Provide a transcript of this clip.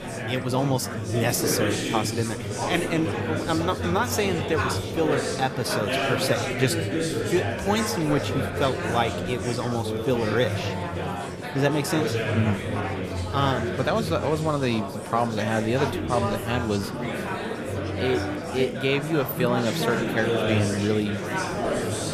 it was almost necessary to toss it in there. And and I'm not I'm not saying that there was filler episodes per se. Just points in which you felt like it was almost filler-ish does that make sense mm-hmm. um but that was that was one of the, the problems i had the other two problems i had was it it gave you a feeling of certain characters being really